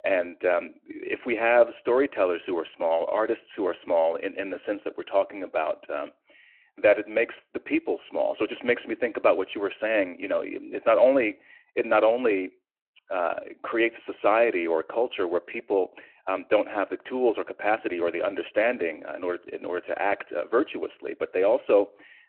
and um, if we have storytellers who are small artists who are small in in the sense that we're talking about um, that it makes the people small so it just makes me think about what you were saying you know it's not only it not only uh, creates a society or a culture where people um, don't have the tools or capacity or the understanding uh, in order to, in order to act uh, virtuously but they also